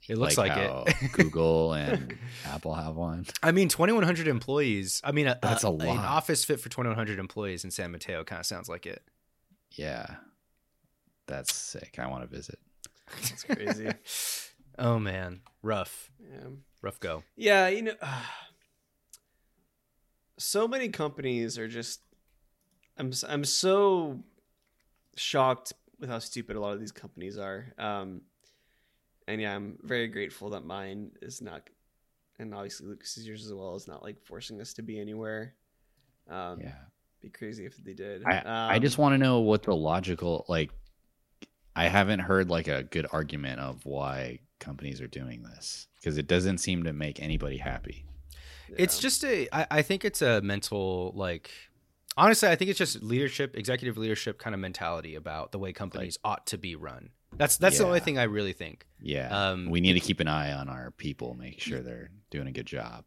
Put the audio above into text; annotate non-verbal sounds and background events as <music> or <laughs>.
It looks like, like how it. <laughs> Google and Apple have one. I mean, twenty one hundred employees. I mean, a, that's a, a lot. An office fit for twenty one hundred employees in San Mateo kind of sounds like it. Yeah. That's sick. I want to visit. That's crazy. <laughs> oh, man. Rough. Yeah. Rough go. Yeah, you know, uh, so many companies are just, I'm, I'm so shocked with how stupid a lot of these companies are. Um, and yeah, I'm very grateful that mine is not, and obviously Lucas's as well, is not like forcing us to be anywhere. Um, yeah. It'd be crazy if they did. I, um, I just want to know what the logical, like, I haven't heard like a good argument of why companies are doing this because it doesn't seem to make anybody happy. Yeah. It's just a, I, I think it's a mental, like, honestly, I think it's just leadership, executive leadership kind of mentality about the way companies like, ought to be run. That's that's yeah. the only thing I really think. Yeah, um, we need to keep an eye on our people, make sure they're doing a good job.